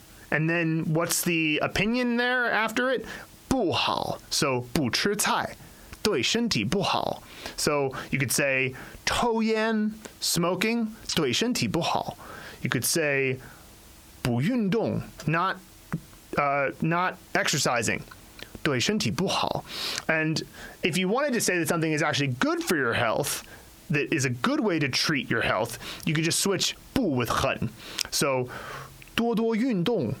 and then what's the opinion there after it? 不好. So 不吃菜,对身体不好. So you could say 投眼, smoking, 对身体不好. You could say 不运动, not uh, not exercising. 对身体不好，and if you wanted to say that something is actually good for your health, that is a good way to treat your health. You could just switch 不 with 很, so